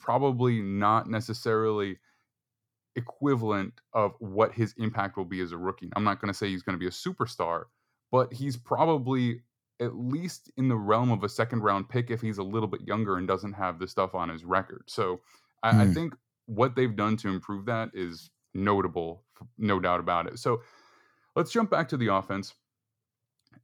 probably not necessarily Equivalent of what his impact will be as a rookie. I'm not going to say he's going to be a superstar, but he's probably at least in the realm of a second round pick if he's a little bit younger and doesn't have the stuff on his record. So mm-hmm. I-, I think what they've done to improve that is notable, no doubt about it. So let's jump back to the offense